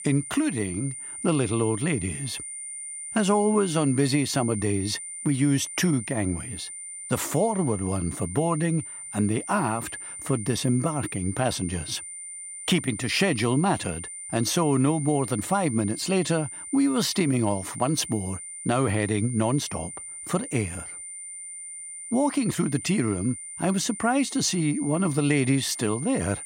including the little old ladies. As always on busy summer days, we used two gangways the forward one for boarding and the aft for disembarking passengers. Keeping to schedule mattered, and so no more than five minutes later we were steaming off once more, now heading non stop for air. Walking through the tea room, I was surprised to see one of the ladies still there.